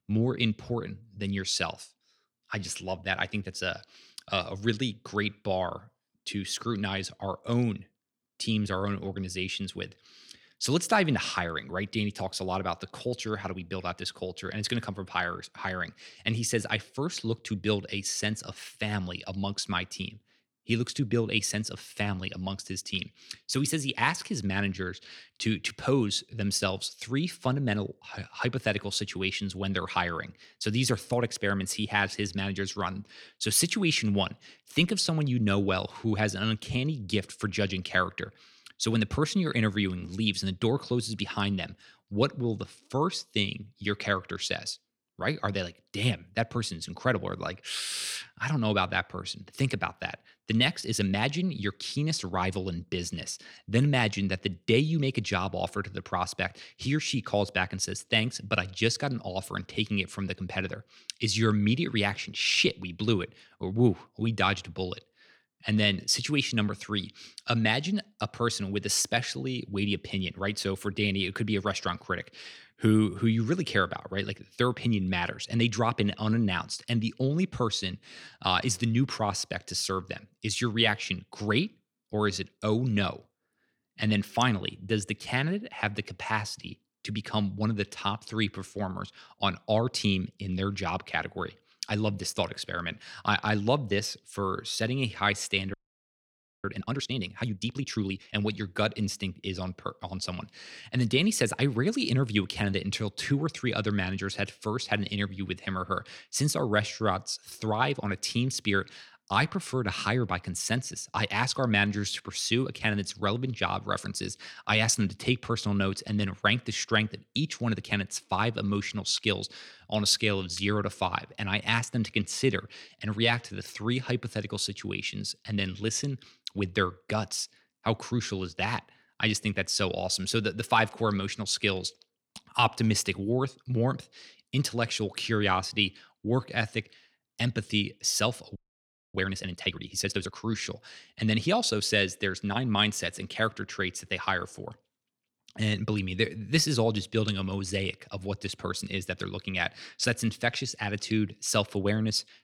more important than yourself. I just love that. I think that's a, a really great bar to scrutinize our own teams, our own organizations with. So let's dive into hiring, right? Danny talks a lot about the culture. How do we build out this culture? And it's going to come from hiring. And he says, I first look to build a sense of family amongst my team. He looks to build a sense of family amongst his team. So he says he asks his managers to, to pose themselves three fundamental hypothetical situations when they're hiring. So these are thought experiments he has his managers run. So situation one, think of someone you know well who has an uncanny gift for judging character. So when the person you're interviewing leaves and the door closes behind them, what will the first thing your character says? Right? Are they like, damn, that person is incredible? Or like, I don't know about that person. Think about that. The next is imagine your keenest rival in business. Then imagine that the day you make a job offer to the prospect, he or she calls back and says, thanks, but I just got an offer and taking it from the competitor. Is your immediate reaction, shit, we blew it, or woo, we dodged a bullet? and then situation number three imagine a person with a specially weighty opinion right so for danny it could be a restaurant critic who who you really care about right like their opinion matters and they drop in unannounced and the only person uh, is the new prospect to serve them is your reaction great or is it oh no and then finally does the candidate have the capacity to become one of the top three performers on our team in their job category I love this thought experiment. I, I love this for setting a high standard and understanding how you deeply, truly, and what your gut instinct is on per, on someone. And then Danny says, "I rarely interview a candidate until two or three other managers had first had an interview with him or her, since our restaurants thrive on a team spirit." I prefer to hire by consensus. I ask our managers to pursue a candidate's relevant job references. I ask them to take personal notes and then rank the strength of each one of the candidate's five emotional skills on a scale of 0 to 5. And I ask them to consider and react to the three hypothetical situations and then listen with their guts. How crucial is that? I just think that's so awesome. So the, the five core emotional skills optimistic worth, warmth, intellectual curiosity, work ethic, empathy, self-awareness and integrity. He says those are crucial. And then he also says there's nine mindsets and character traits that they hire for. And believe me, this is all just building a mosaic of what this person is that they're looking at. So that's infectious attitude, self-awareness,